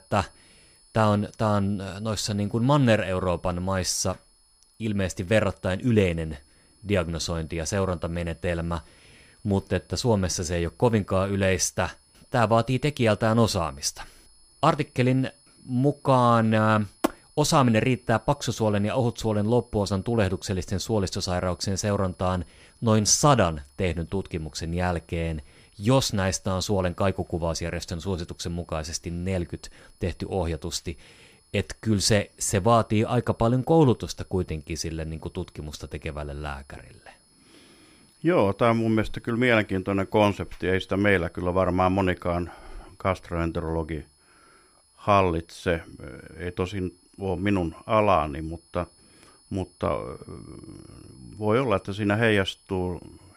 tämä on, on noissa niinku Manner-Euroopan maissa ilmeisesti verrattain yleinen diagnosointi- ja seurantamenetelmä, mutta että Suomessa se ei ole kovinkaan yleistä, Tämä vaatii tekijältään osaamista. Artikkelin mukaan äh, osaaminen riittää paksusuolen ja ohutsuolen loppuosan tulehduksellisten suolistosairauksien seurantaan noin sadan tehdyn tutkimuksen jälkeen, jos näistä on suolen kaikukuvausjärjestön suosituksen mukaisesti 40 tehty ohjatusti. Et kyllä se, se vaatii aika paljon koulutusta kuitenkin sille niin kuin tutkimusta tekevälle lääkärille. Joo, tämä on mun mielestä kyllä mielenkiintoinen konsepti. Ei sitä meillä kyllä varmaan monikaan kastroenterologi hallitse. Ei tosin ole minun alaani, mutta, mutta, voi olla, että siinä heijastuu,